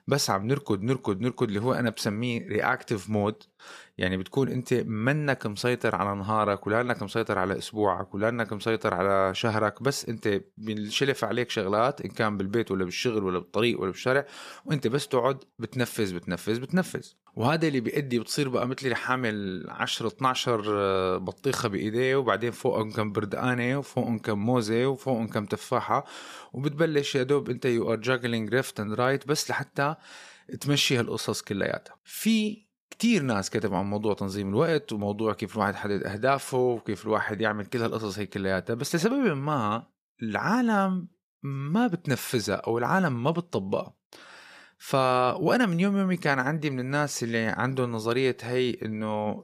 بس عم نركض نركض نركض اللي هو أنا بسميه reactive mode يعني بتكون انت منك مسيطر على نهارك ولا انك مسيطر على اسبوعك ولا انك مسيطر على شهرك بس انت بنشلف عليك شغلات ان كان بالبيت ولا بالشغل ولا بالطريق ولا بالشارع وانت بس تقعد بتنفذ بتنفذ بتنفذ وهذا اللي بيأدي بتصير بقى مثل حامل 10 12 بطيخه بايديه وبعدين فوقهم كم بردقانه وفوقهم كم موزه وفوقهم كم تفاحه وبتبلش يا دوب انت يو ار جاجلينج ريفت اند رايت بس لحتى تمشي هالقصص كلياتها في كتير ناس كتبوا عن موضوع تنظيم الوقت وموضوع كيف الواحد حدد اهدافه وكيف الواحد يعمل كل هالقصص هي كلياتها بس لسبب ما العالم ما بتنفذها او العالم ما بتطبقها ف وانا من يوم يومي كان عندي من الناس اللي عنده نظريه هي انه